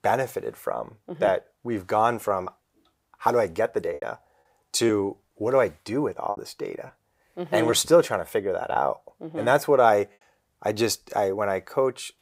benefited from. Mm-hmm. That we've gone from how do I get the data to what do I do with all this data, mm-hmm. and we're still trying to figure that out. Mm-hmm. And that's what I. I just I, when I coach